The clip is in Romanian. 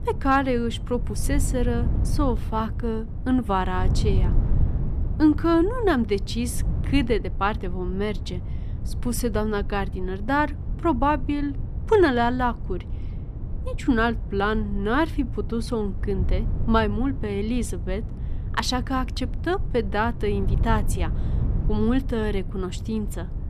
pe care își propuseseră să o facă în vara aceea. Încă nu ne-am decis cât de departe vom merge, spuse doamna Gardiner, dar probabil până la lacuri. Niciun alt plan n-ar fi putut să o încânte mai mult pe Elizabeth, așa că acceptă pe dată invitația, cu multă recunoștință.